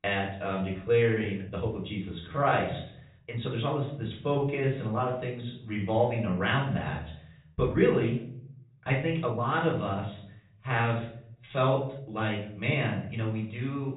at um, declaring the hope of Jesus Christ, and so there's all this this focus and a lot of things revolving around that. But really, I think a lot of us have felt like, man, you know, we do